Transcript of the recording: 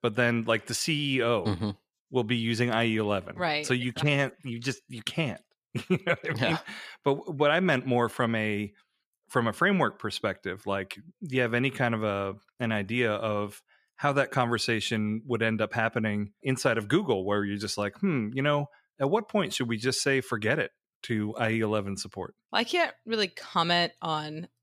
but then like the CEO mm-hmm. will be using IE eleven. Right. So you yeah. can't you just you can't. you know what yeah. But what I meant more from a from a framework perspective, like, do you have any kind of a an idea of how that conversation would end up happening inside of Google where you're just like, hmm, you know, at what point should we just say forget it? To IE 11 support, well, I can't really comment on